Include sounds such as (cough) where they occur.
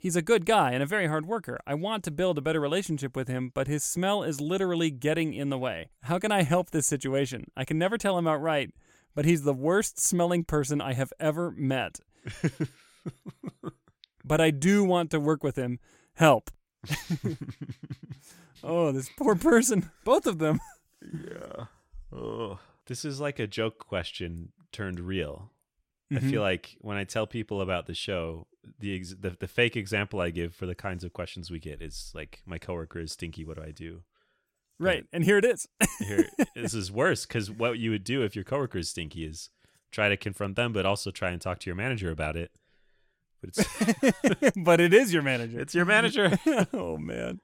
He's a good guy and a very hard worker. I want to build a better relationship with him, but his smell is literally getting in the way. How can I help this situation? I can never tell him outright, but he's the worst smelling person I have ever met. (laughs) but I do want to work with him. Help. (laughs) oh, this poor person. Both of them. (laughs) yeah. Oh. This is like a joke question turned real. Mm-hmm. I feel like when I tell people about the show, the, ex- the the fake example I give for the kinds of questions we get is like, my coworker is stinky. What do I do? But right. And here it is. (laughs) here, this is worse because what you would do if your coworker is stinky is try to confront them, but also try and talk to your manager about it. But, it's... (laughs) (laughs) but it is your manager. It's your manager. (laughs) oh, man.